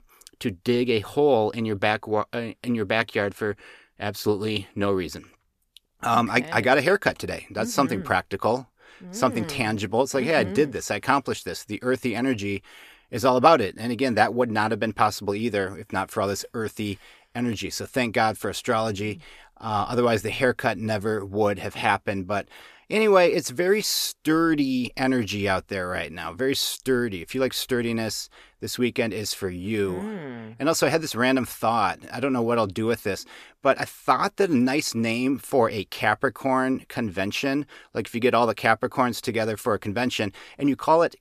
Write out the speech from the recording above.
to dig a hole in your back uh, in your backyard for absolutely no reason. Okay. Um, I, I got a haircut today. That's mm-hmm. something practical, mm-hmm. something tangible. It's like, mm-hmm. hey, I did this, I accomplished this. The earthy energy. Is all about it. And again, that would not have been possible either if not for all this earthy energy. So thank God for astrology. Uh, otherwise, the haircut never would have happened. But anyway, it's very sturdy energy out there right now. Very sturdy. If you like sturdiness, this weekend is for you. Mm. And also, I had this random thought. I don't know what I'll do with this, but I thought that a nice name for a Capricorn convention, like if you get all the Capricorns together for a convention and you call it